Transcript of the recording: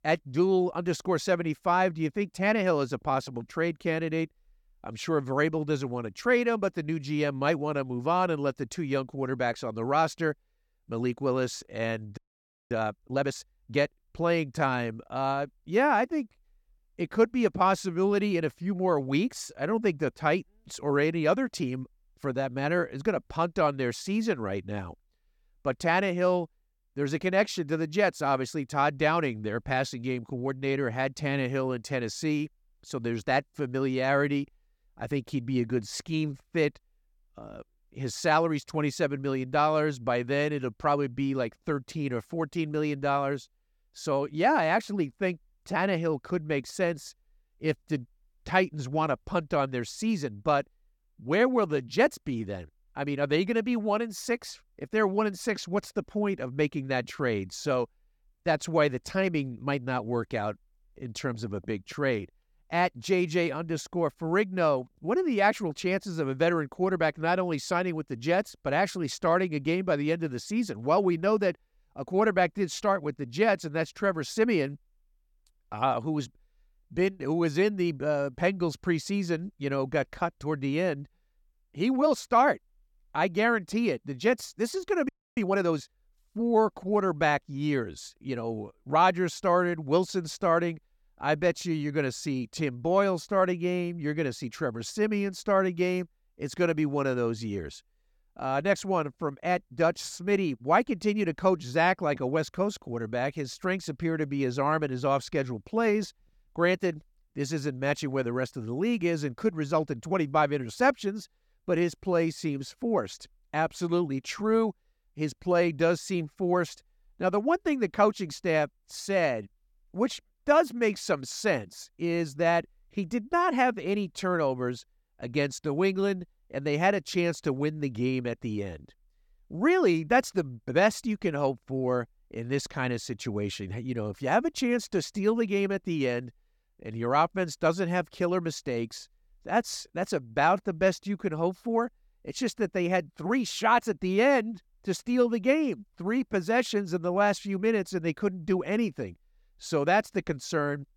At dual underscore seventy five, do you think Tannehill is a possible trade candidate? I'm sure Vrabel doesn't want to trade him, but the new GM might want to move on and let the two young quarterbacks on the roster, Malik Willis and uh, Levis, get playing time. Uh, yeah, I think it could be a possibility in a few more weeks. I don't think the Titans or any other team, for that matter, is going to punt on their season right now. But Tannehill. There's a connection to the Jets, obviously. Todd Downing, their passing game coordinator, had Tannehill in Tennessee, so there's that familiarity. I think he'd be a good scheme fit. Uh, his salary's $27 million. By then, it'll probably be like 13 or 14 million dollars. So, yeah, I actually think Tannehill could make sense if the Titans want to punt on their season. But where will the Jets be then? I mean, are they going to be one and six? If they're one and six, what's the point of making that trade? So, that's why the timing might not work out in terms of a big trade. At JJ underscore Ferrigno, what are the actual chances of a veteran quarterback not only signing with the Jets but actually starting a game by the end of the season? Well, we know that a quarterback did start with the Jets, and that's Trevor Simeon, uh, who was, been, who was in the Pengals uh, preseason. You know, got cut toward the end. He will start. I guarantee it. The Jets. This is going to be one of those four quarterback years. You know, Rogers started, Wilson starting. I bet you you're going to see Tim Boyle start a game. You're going to see Trevor Simeon start a game. It's going to be one of those years. Uh, next one from at Dutch Smitty. Why continue to coach Zach like a West Coast quarterback? His strengths appear to be his arm and his off schedule plays. Granted, this isn't matching where the rest of the league is, and could result in 25 interceptions. But his play seems forced. Absolutely true. His play does seem forced. Now, the one thing the coaching staff said, which does make some sense, is that he did not have any turnovers against New England and they had a chance to win the game at the end. Really, that's the best you can hope for in this kind of situation. You know, if you have a chance to steal the game at the end and your offense doesn't have killer mistakes. That's that's about the best you can hope for. It's just that they had three shots at the end to steal the game, three possessions in the last few minutes, and they couldn't do anything. So that's the concern.